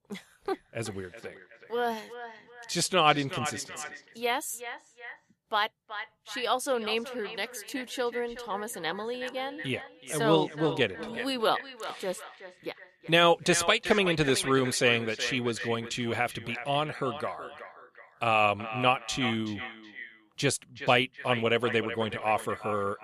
as a weird thing." Well, just an odd inconsistency. Yes, but she also named her next two children Thomas and Emily again. Yeah, so and we'll, we'll get into that. We will just now despite coming into this room saying that she was going to have to be on her guard um, not to just bite on whatever they were going to offer her